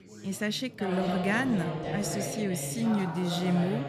Et sachez que l'organe associé au signe des Gémeaux, euh,